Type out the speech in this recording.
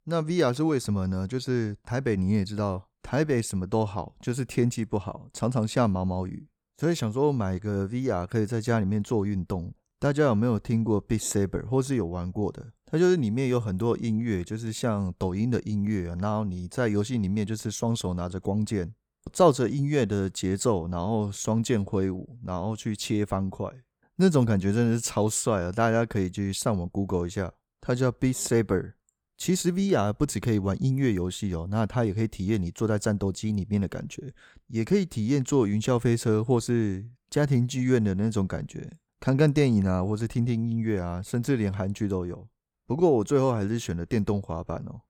那 VR 是为什么呢？就是台北你也知道，台北什么都好，就是天气不好，常常下毛毛雨，所以想说买一个 VR 可以在家里面做运动。大家有没有听过 Beat Saber 或是有玩过的？它就是里面有很多音乐，就是像抖音的音乐然后你在游戏里面就是双手拿着光剑，照着音乐的节奏，然后双剑挥舞，然后去切方块，那种感觉真的是超帅啊！大家可以去上网 Google 一下，它叫 Beat Saber。其实 VR 不只可以玩音乐游戏哦，那它也可以体验你坐在战斗机里面的感觉，也可以体验坐云霄飞车或是家庭剧院的那种感觉。看看电影啊，或是听听音乐啊，甚至连韩剧都有。不过我最后还是选了电动滑板哦